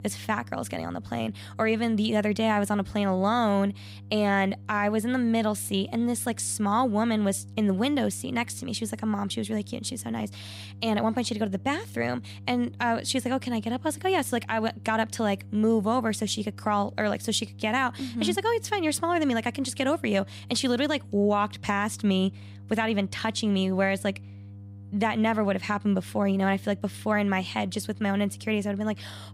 this fat girl is getting on the plane. Or even the other day, I was on a plane alone and I was in the middle seat and this like small woman was in the window seat next to me. She was like a mom. She was really cute and she was so nice. And at one point, she had to go to the bathroom and uh, she was like, oh, can I get up? I was like, oh, yeah. So, like, I got up to like move over so she could crawl or like so she could get out. Mm-hmm. And she's like, oh, it's fine. You're smaller than me. Like, I can just get over you. And she literally like walked past me without even touching me, whereas like, that never would have happened before you know and i feel like before in my head just with my own insecurities i would have been like